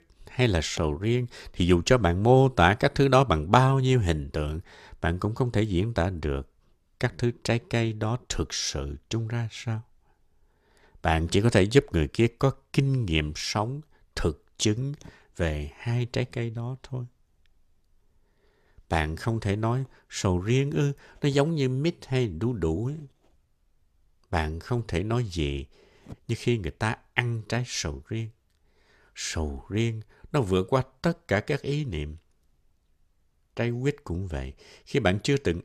hay là sầu riêng thì dù cho bạn mô tả các thứ đó bằng bao nhiêu hình tượng, bạn cũng không thể diễn tả được các thứ trái cây đó thực sự trông ra sao. Bạn chỉ có thể giúp người kia có kinh nghiệm sống thực chứng về hai trái cây đó thôi bạn không thể nói sầu riêng ư nó giống như mít hay đu đủ ấy. bạn không thể nói gì như khi người ta ăn trái sầu riêng sầu riêng nó vượt qua tất cả các ý niệm trái quýt cũng vậy khi bạn chưa từng